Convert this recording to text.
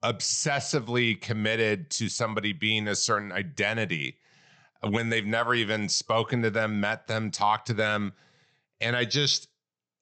obsessively committed to somebody being a certain identity when they've never even spoken to them, met them, talked to them. And I just